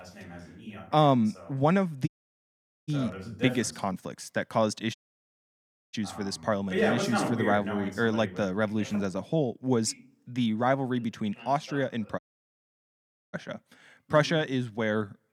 Um, one of the biggest conflicts that caused issues for this parliament and issues for the rivalry, or like the revolutions as a whole, was the rivalry between Austria and Prussia. Prussia is where